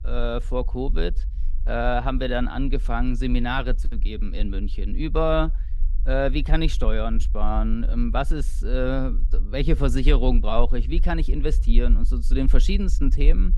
vor Covid haben wir dann angefangen, Seminare zu geben in München über, äh, wie kann ich Steuern sparen, was ist, äh, welche Versicherung brauche ich, wie kann ich investieren und so zu den verschiedensten Themen.